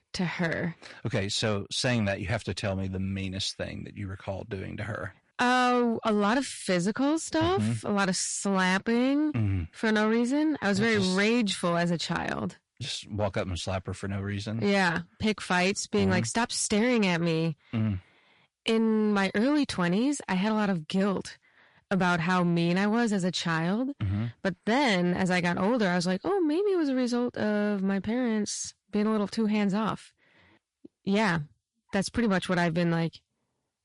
to her. Okay, so saying that, you have to tell me the meanest thing that you recall doing to her. Oh, uh, a lot of physical stuff, mm-hmm. a lot of slapping mm-hmm. for no reason. I was I very just, rageful as a child, just walk up and slap her for no reason. Yeah, pick fights, being mm-hmm. like, Stop staring at me. Mm. In my early 20s, I had a lot of guilt. About how mean I was as a child. Mm-hmm. But then as I got older, I was like, oh, maybe it was a result of my parents being a little too hands off. Yeah, that's pretty much what I've been like